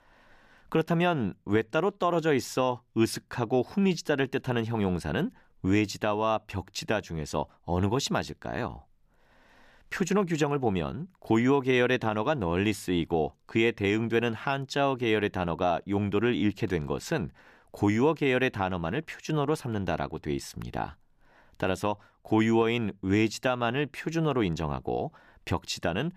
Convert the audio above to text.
그렇다면 외따로 떨어져 있어 으슥하고 후미지다를 뜻하는 형용사는 외지다와 벽지다 중에서 어느 것이 맞을까요? 표준어 규정을 보면 고유어 계열의 단어가 널리 쓰이고 그에 대응되는 한자어 계열의 단어가 용도를 잃게 된 것은 고유어 계열의 단어만을 표준어로 삼는다라고 되어 있습니다. 따라서 고유어인 외지다만을 표준어로 인정하고 벽지다는